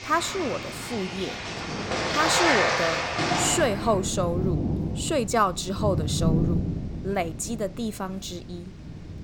它是我的副业，它是我的睡后收入、睡觉之后的收入累积的地方之一